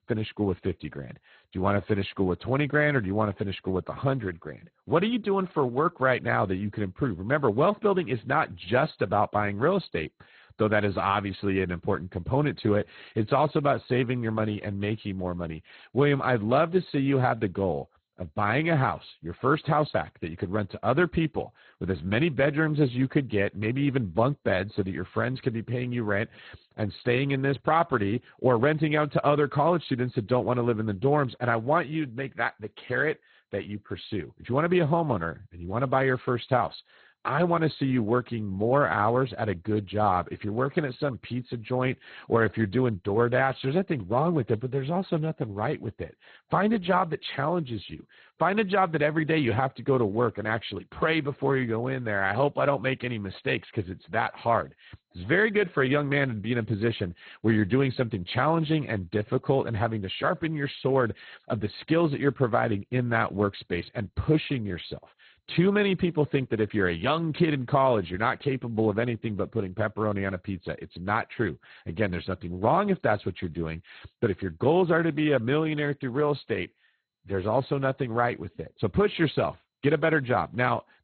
finish school with 50 grand? Do you want to finish school with 20 grand or do you want to finish school with 100 grand? What are you doing for work right now that you can improve? Remember, wealth building is not just about buying real estate, though that is obviously an important component to it. It's also about saving your money and making more money. William, I'd love to see you have the goal. Of buying a house, your first house act that you could rent to other people with as many bedrooms as you could get, maybe even bunk beds so that your friends could be paying you rent and staying in this property or renting out to other college students that don't wanna live in the dorms. And I want you to make that the carrot that you pursue. If you wanna be a homeowner and you wanna buy your first house, I want to see you working more hours at a good job. If you're working at some pizza joint or if you're doing DoorDash, there's nothing wrong with it, but there's also nothing right with it. Find a job that challenges you. Find a job that every day you have to go to work and actually pray before you go in there. I hope I don't make any mistakes because it's that hard. It's very good for a young man to be in a position where you're doing something challenging and difficult and having to sharpen your sword of the skills that you're providing in that workspace and pushing yourself. Too many people think that if you're a young kid in college, you're not capable of anything but putting pepperoni on a pizza. It's not true. Again, there's nothing wrong if that's what you're doing, but if your goals are to be a millionaire through real estate, there's also nothing right with it. So push yourself, get a better job. Now,